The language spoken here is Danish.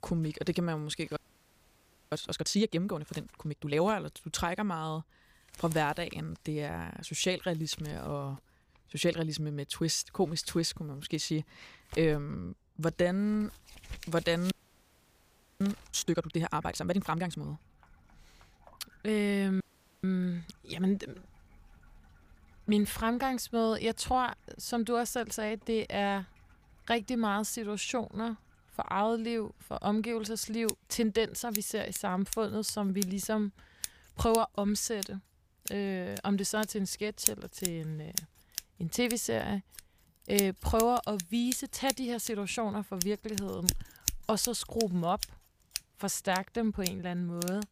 og det kan man måske også, også godt sige er gennemgående for den komik, du laver, eller du trækker meget fra hverdagen. Det er socialrealisme, og socialrealisme med twist, komisk twist, kunne man måske sige. Øhm, hvordan, hvordan stykker du det her arbejde sammen? Hvad er din fremgangsmåde? Øhm, jamen, min fremgangsmåde, jeg tror, som du også selv sagde, det er rigtig meget situationer for eget liv, for omgivelsesliv, liv, tendenser, vi ser i samfundet, som vi ligesom prøver at omsætte, øh, om det så er til en sketch eller til en, øh, en tv-serie. Øh, prøver at vise, tage de her situationer fra virkeligheden, og så skrue dem op, forstærke dem på en eller anden måde,